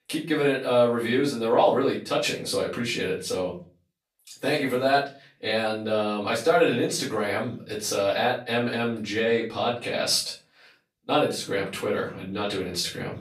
keep giving it uh, reviews. And they're all really touching, so I appreciate it. So thank you for that. And um, I started an Instagram. It's at uh, MMJ Podcast. Not Instagram, Twitter. I'm not doing Instagram.